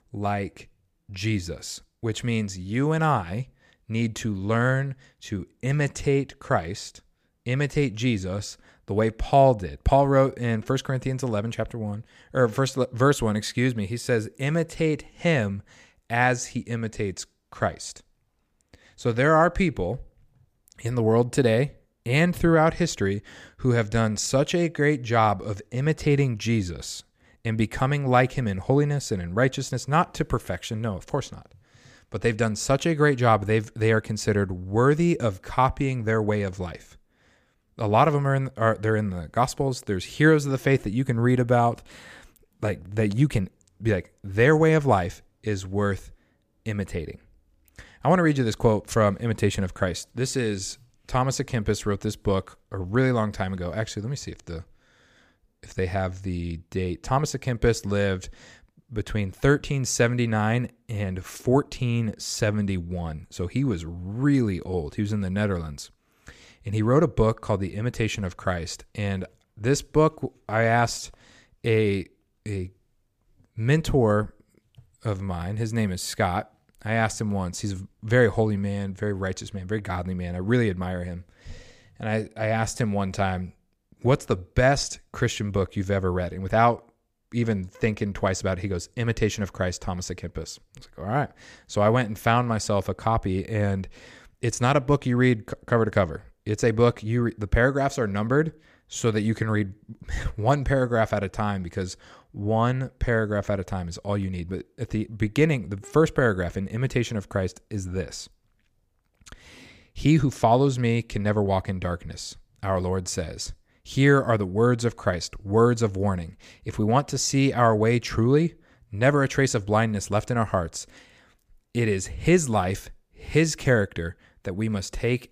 like Jesus, which means you and I need to learn to imitate Christ, imitate Jesus. The way Paul did. Paul wrote in 1 Corinthians 11, chapter 1, or verse, verse 1, excuse me. He says, imitate him as he imitates Christ. So there are people in the world today and throughout history who have done such a great job of imitating Jesus and becoming like him in holiness and in righteousness, not to perfection. No, of course not. But they've done such a great job. They've, they are considered worthy of copying their way of life a lot of them are in are, they in the gospels there's heroes of the faith that you can read about like that you can be like their way of life is worth imitating i want to read you this quote from imitation of christ this is thomas a. Kempis wrote this book a really long time ago actually let me see if the if they have the date thomas a. Kempis lived between 1379 and 1471 so he was really old he was in the netherlands and he wrote a book called The Imitation of Christ. And this book, I asked a, a mentor of mine. His name is Scott. I asked him once, he's a very holy man, very righteous man, very godly man. I really admire him. And I, I asked him one time, what's the best Christian book you've ever read? And without even thinking twice about it, he goes, Imitation of Christ, Thomas A. Kempis. I was like, all right. So I went and found myself a copy, and it's not a book you read cover to cover. It's a book. You re- the paragraphs are numbered so that you can read one paragraph at a time because one paragraph at a time is all you need. But at the beginning, the first paragraph in imitation of Christ is this He who follows me can never walk in darkness, our Lord says. Here are the words of Christ, words of warning. If we want to see our way truly, never a trace of blindness left in our hearts. It is his life, his character that we must take